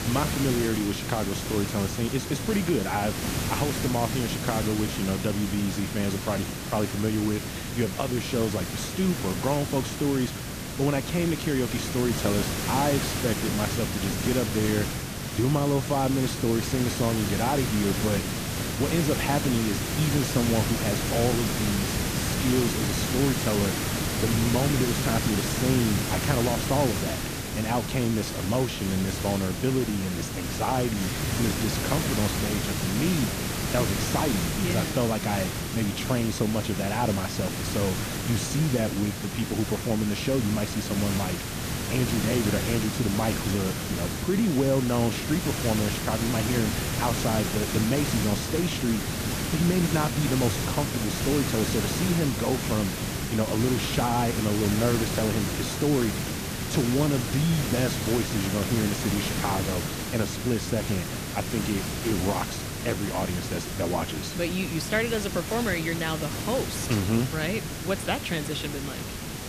my familiarity with Chicago storytelling scene is' it's pretty good i've I host them all here in Chicago, which you know w b z fans are probably probably familiar with. You have other shows like The Stoop or Grown Folk Stories, but when I came to karaoke storytellers, I expected myself to just get up there, do my little five minute story, sing a song, and get out of here. But what ends up happening is even someone who has all of these skills as a storyteller. The moment it was time for me to sing, I kind of lost all of that, and out came this emotion and this vulnerability and this anxiety and this discomfort on stage. And for me, that was exciting because yeah. I felt like I had maybe trained so much of that out of myself. And so you see that with the people who perform in the show. You might see someone like Andrew David or Andrew to the mic, who's a you know pretty well known street performer in Chicago. You might hear him outside the the Macy's on State Street he may not be the most comfortable storyteller so to see him go from you know a little shy and a little nervous telling him his story to one of the best voices you're going to hear in the city of chicago in a split second i think it it rocks every audience that's, that watches but you, you started as a performer you're now the host mm-hmm. right what's that transition been like